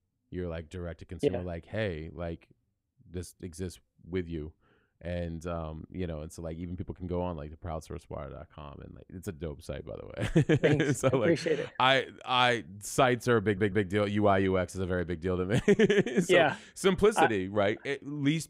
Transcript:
You're like direct to consumer, yeah. like, hey, like this exists with you. And, um, you know, and so like even people can go on like the proudsourcewater.com and like, it's a dope site, by the way. Thanks. so I appreciate like, it. I, I, sites are a big deal. UI, UX is a very big deal to me. so yeah. simplicity, uh, right? At least